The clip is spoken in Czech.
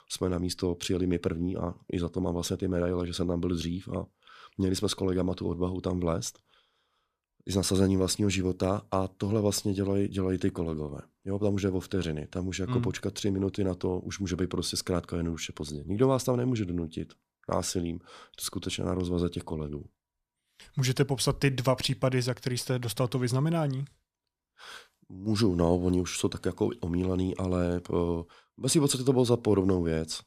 jsme na místo přijeli my první a i za to mám vlastně ty medaile, že jsem tam byl dřív a měli jsme s kolegama tu odvahu tam vlést i nasazení vlastního života a tohle vlastně dělaj, dělají ty kolegové. Jo, tam už je o vteřiny, tam už jako hmm. počkat tři minuty na to, už může být prostě zkrátka jen už je Nikdo vás tam nemůže donutit násilím, to skutečně na rozvaze těch kolegů. Můžete popsat ty dva případy, za který jste dostal to vyznamenání? Můžou no, oni už jsou tak jako omílaný, ale bez uh, pocitě to bylo za porovnou věc.